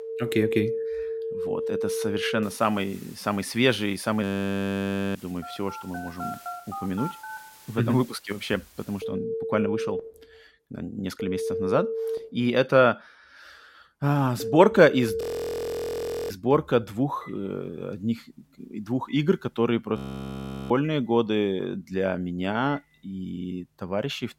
Окей, окей. Вот, это совершенно самый, самый свежий и самый думаю, всего, что мы можем упомянуть в mm-hmm. этом выпуске вообще, потому что он буквально вышел несколько месяцев назад. И это... А, сборка из двух сборка двух э, одних двух игр, которые просто школьные годы для меня и товарищей в